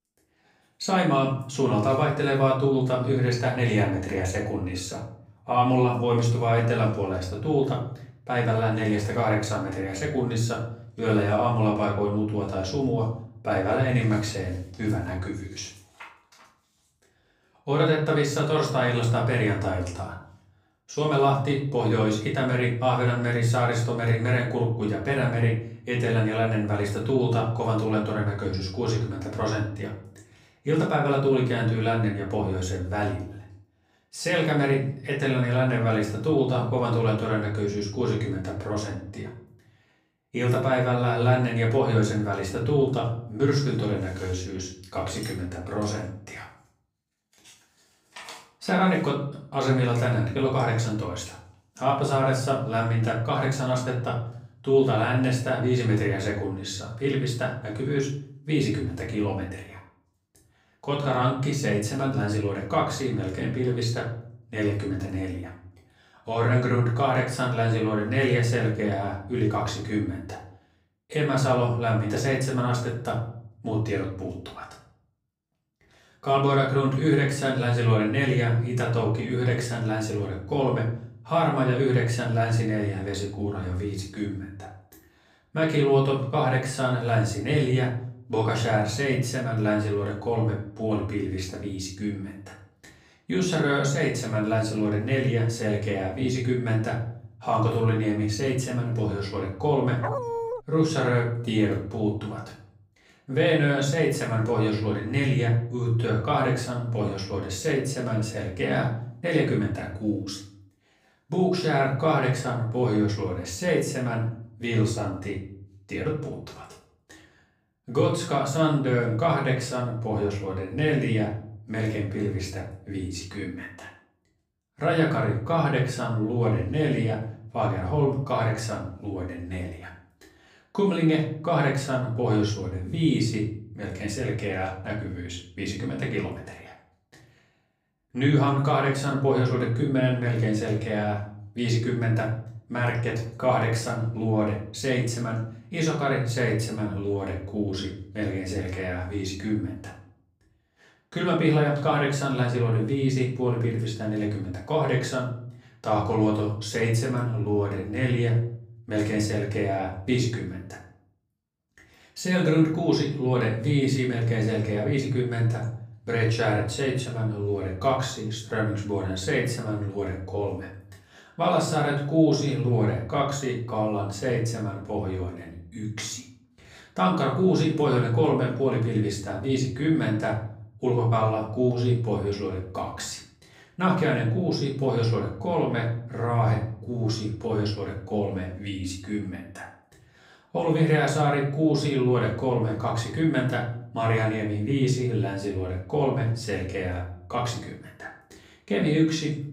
Saimaa, suunnalta vaihtelevaa tuulta 1-4 metriä sekunnissa, aamulla voimistuvaa etelän puoleista tuulta, päivällä 4-8 metriä sekunnissa, yöllä ja aamulla paikoin utua tai sumua, päivällä enimmäkseen hyvä näkyvyys. Odotettavissa torstai-illasta perjantai -iltaan. Suomenlahti, Pohjois-Itämeri, Ahvenanmeri, Saaristomeri, Merenkurkku ja Perämeri, Etelän ja Lännen välistä tuulta, kovan tuulen todennäköisyys 60 prosenttia. Iltapäivällä tuuli kääntyy Lännen ja Pohjoisen välille. Selkämeri, Etelän ja Lännen välistä tuulta, kovan tuulen todennäköisyys 60 prosenttia. Iltapäivällä lännen ja pohjoisen välistä tuulta myrskyn todennäköisyys 20 prosenttia. Säärannikko asemilla tänään kello 18. Haapasaaressa lämmintä 8 astetta, tuulta lännestä 5 metriä sekunnissa, pilvistä näkyvyys 50 kilometriä. Kotkarankki 7, länsiluode 2, melkein pilvistä 44. Orengrund 8, länsiluode 4, selkeää yli 20. Emäsalo lämmintä 7 astetta, muut tiedot puuttuvat. Kalboira Grund 9, länsiluode 4, Itatouki 9, länsiluode 3, Harma ja 9, länsi 4, vesikuuroja 50. Mäkiluoto 8, länsi 4, Bokashär 7, länsiluode 3, puolipilvistä 50. Jussarö 7, Länsiluode 4, Selkeää 50, Hankotulliniemi 7, Pohjoisluode 3, Russarö, tiedot puuttuvat. Veenö 7, Pohjoisluode 4, Yttö 8, Pohjoisluode 7, Selkeää 46. Buxhär 8, Pohjoisluode 7, Vilsanti, tiedot puuttuvat. Gotska, Sandöön 8, Pohjoisluode 4, Melkein pilvistä 50. Rajakari 8 luode 4, Fagerholm 8 luode 4. Kumlinge 8 pohjoisluode 5, melkein selkeää näkyvyys 50 km. Nyham 8 pohjoisluode 10, melkein selkeää 50. Märket 8 luode 7, Isokari 7 luode 6, melkein selkeää 50. Kylmäpihlajat 8, länsiluode 5, puolipilvistä 48, taakoluoto 7, luode 4, melkein selkeää 50. Selgrund 6, luode 5, melkein selkeää 50. breach 7, luode 2, Strömmingsborgen 7, luode 3. Vallassaaret 6, luode 2, Kallan 7, pohjoinen 1. Tankar 6, pohjoinen 3, puolipilvistä 50. Ulkokalla 6, pohjoisluode 2. Nahkeainen 6, pohjoisluode 3, rahe 6, pohjoisluode 3, 50. Oulu Vihreä Saari 6, luode 3, 20. Marianiemi 5, länsiluode 3, selkeää 20. Kemi 1,